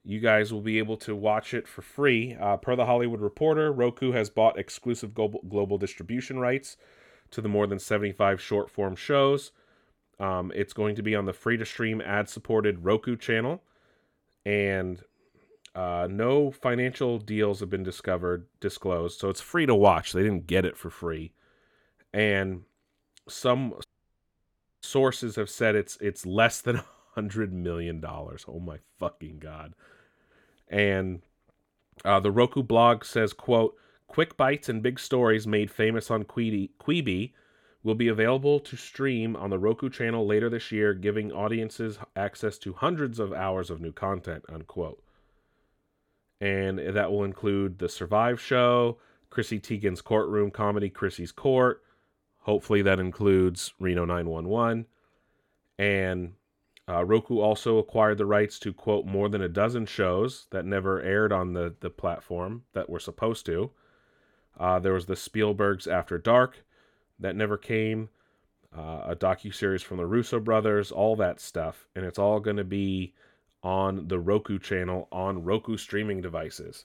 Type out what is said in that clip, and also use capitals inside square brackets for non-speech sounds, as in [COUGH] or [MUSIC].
you guys will be able to watch it for free. Uh, per the Hollywood Reporter, Roku has bought exclusive global, global distribution rights to the more than seventy-five short-form shows. Um, it's going to be on the free-to-stream, ad-supported Roku channel, and uh, no financial deals have been discovered disclosed. So it's free to watch. They didn't get it for free, and some sources have said it's it's less than. [LAUGHS] hundred million dollars oh my fucking god and uh, the roku blog says quote quick bites and big stories made famous on queebee will be available to stream on the roku channel later this year giving audiences access to hundreds of hours of new content unquote and that will include the survive show chrissy teigen's courtroom comedy chrissy's court hopefully that includes reno 911 and uh, Roku also acquired the rights to quote more than a dozen shows that never aired on the, the platform that were supposed to. Uh, there was the Spielberg's After Dark, that never came, uh, a docu series from the Russo brothers, all that stuff, and it's all going to be on the Roku channel on Roku streaming devices.